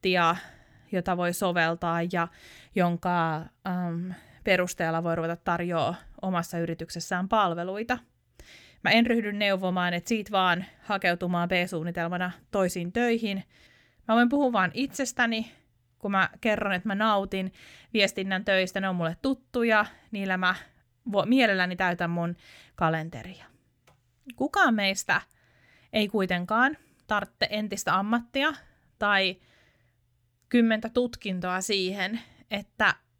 jota voi soveltaa ja jonka äm, perusteella voi ruveta tarjoa omassa yrityksessään palveluita. Mä en ryhdy neuvomaan, että siitä vaan hakeutumaan B-suunnitelmana toisiin töihin, Mä voin puhua vain itsestäni, kun mä kerron, että mä nautin viestinnän töistä, ne on mulle tuttuja, niillä mä vo- mielelläni täytän mun kalenteria. Kukaan meistä ei kuitenkaan tarvitse entistä ammattia tai kymmentä tutkintoa siihen, että